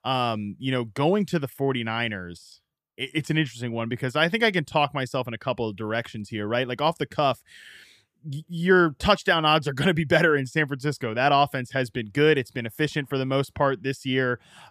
you know going to the 49ers it's an interesting one because i think i can talk myself in a couple of directions here right like off the cuff your touchdown odds are going to be better in San Francisco. That offense has been good; it's been efficient for the most part this year.